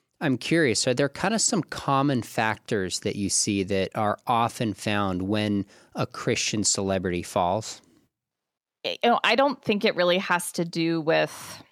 I'm curious, are there kind of some common factors that you see that are often found when a Christian celebrity falls? You know, I don't think it really has to do with